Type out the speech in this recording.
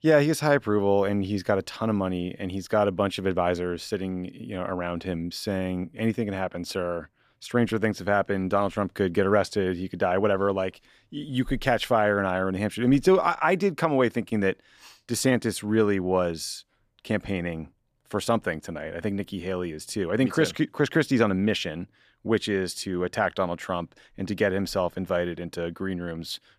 Yeah, he has high approval and he's got a ton of money and he's got a bunch of advisors sitting you know, around him saying, anything can happen, sir. Stranger things have happened. Donald Trump could get arrested. He could die, whatever. Like, you could catch fire in Iowa, New Hampshire. I mean, so I, I did come away thinking that DeSantis really was campaigning. For something tonight. I think Nikki Haley is too. I think Me Chris too. Chris Christie's on a mission, which is to attack Donald Trump and to get himself invited into green rooms